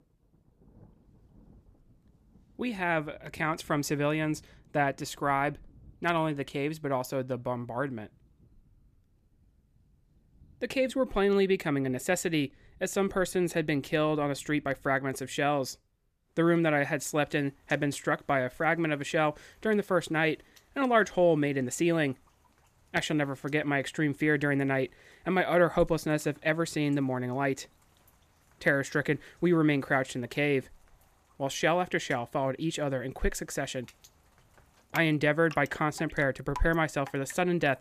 We have accounts from civilians that describe not only the caves, but also the bombardment. The caves were plainly becoming a necessity, as some persons had been killed on the street by fragments of shells. The room that I had slept in had been struck by a fragment of a shell during the first night, and a large hole made in the ceiling. I shall never forget my extreme fear during the night, and my utter hopelessness of ever seeing the morning light. Terror stricken, we remained crouched in the cave, while shell after shell followed each other in quick succession. I endeavored by constant prayer to prepare myself for the sudden